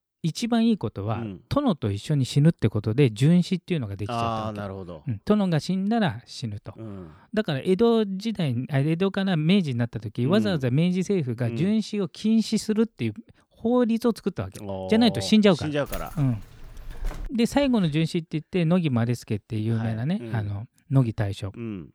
一番いいことは、うん、殿と一緒に死ぬってことで殉死っっていうのができちゃったわけなるほど、うん、殿が死んだら死ぬと、うん、だから江戸時代あ江戸から明治になった時、うん、わざわざ明治政府が殉死を禁止するっていう法律を作ったわけ、うん、じゃないと死んじゃうから,うから、うん、で最後の殉死って言って乃木まれっていう有名なね乃、はいうん、木大将、うん